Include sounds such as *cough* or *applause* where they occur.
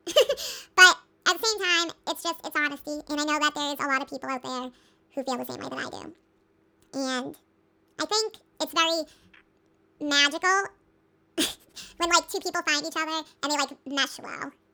*laughs* but at the same time, it's just, it's honesty. And I know that there's a lot of people out there who feel the same way that I do. And I think it's very magical. When like two people find each other and they like mesh well,